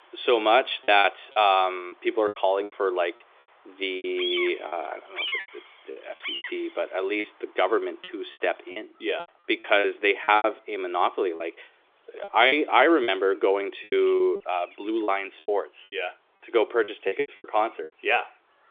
so much that um people are calling for like the uh, I don't know if it's the. The FCC, but at least the government to step in. Yeah, because they have a monopoly. Like, I I remember going to uh Blue Line Sports. Yeah. To go purchase tickets for concerts. Yeah.